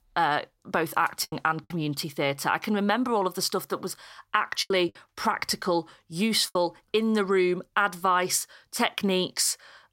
both acting and community theatre, I can remember all of the stuff that was actually practical, useful in the room, advice, techniques, um,